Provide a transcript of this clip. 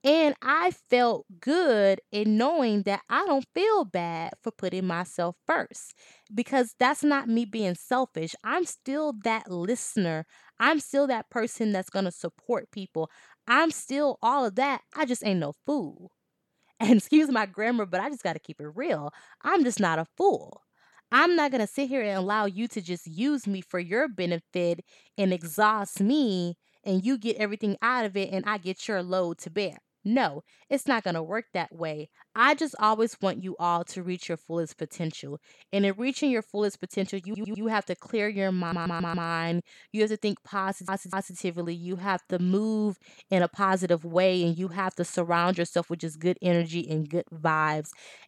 and I felt good in knowing that I don't feel bad for putting myself first. Because that's not me being selfish. I'm still that listener. I'm still that person that's going to support people. I'm still all of that. I just ain't no fool. And excuse my grammar but I just got to keep it real. I'm just not a fool. I'm not going to sit here and allow you to just use me for your benefit and exhaust me and you get everything out of it and I get your load to bear no it's not going to work that way i just always want you all to reach your fullest potential and in reaching your fullest potential you have to clear your mind you have to think positively you have to move in a positive way and you have to surround yourself with just good energy and good vibes